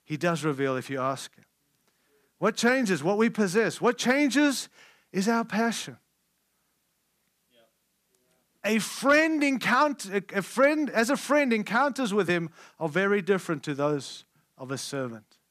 He does reveal, if you ask him. What changes, what we possess. What changes is our passion. Yeah. Yeah. A friend encounter, a friend as a friend, encounters with him are very different to those of a servant.